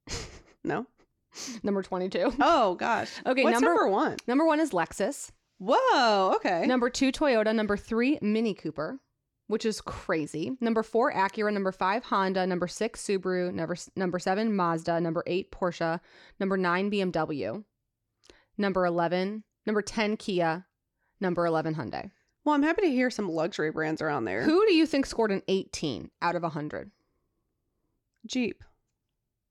No, number twenty-two. Oh gosh. Okay, What's number, number one. Number one is Lexus. Whoa. Okay. Number two, Toyota. Number three, Mini Cooper, which is crazy. Number four, Acura. Number five, Honda. Number six, Subaru. Number, number seven, Mazda. Number eight, Porsche. Number nine, BMW. Number eleven, number ten, Kia. Number eleven, Hyundai. Well, I'm happy to hear some luxury brands are on there. Who do you think scored an eighteen out of hundred? Jeep.